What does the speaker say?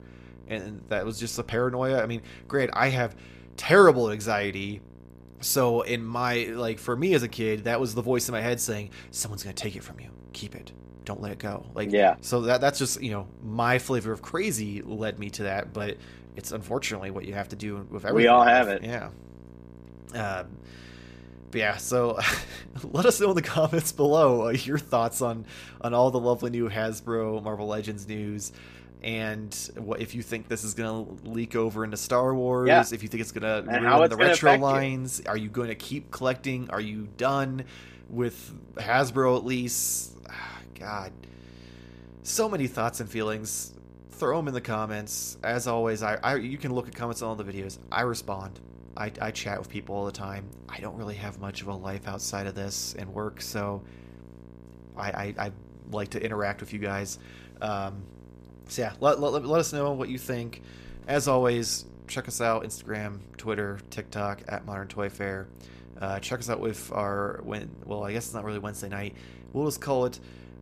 And that was just a paranoia. I mean, great. I have terrible anxiety. So, in my, like, for me as a kid, that was the voice in my head saying, someone's going to take it from you. Keep it don't let it go like yeah so that, that's just you know my flavor of crazy led me to that but it's unfortunately what you have to do with everything. we all have it yeah uh but yeah so let us know in the comments below uh, your thoughts on on all the lovely new hasbro marvel legends news and what if you think this is gonna leak over into star wars yeah. if you think it's gonna ruin it's the gonna retro lines you. are you gonna keep collecting are you done with hasbro at least god so many thoughts and feelings throw them in the comments as always i, I you can look at comments on all the videos i respond I, I chat with people all the time i don't really have much of a life outside of this and work so i i, I like to interact with you guys um so yeah let, let let us know what you think as always check us out instagram twitter tiktok at modern toy fair uh check us out with our when well i guess it's not really wednesday night we'll just call it